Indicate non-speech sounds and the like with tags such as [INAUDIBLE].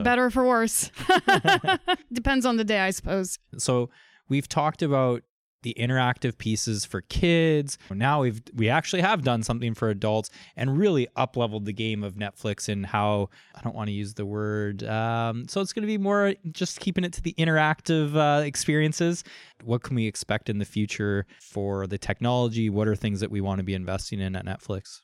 better or for worse, [LAUGHS] depends on the day, I suppose. So we've talked about. The interactive pieces for kids. Now we've we actually have done something for adults and really up leveled the game of Netflix and how I don't want to use the word. Um, so it's going to be more just keeping it to the interactive uh, experiences. What can we expect in the future for the technology? What are things that we want to be investing in at Netflix?